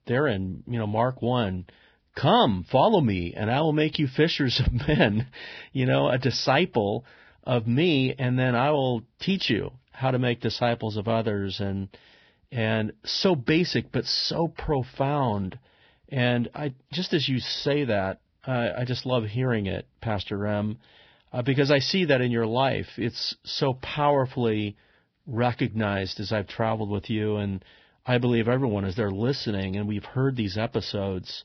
there in you know Mark one, come follow me, and I will make you fishers of men, you know, a disciple of me, and then I will teach you how to make disciples of others, and and so basic but so profound, and I just as you say that, uh, I just love hearing it, Pastor M. Uh, because i see that in your life it's so powerfully recognized as i've traveled with you and i believe everyone is there listening and we've heard these episodes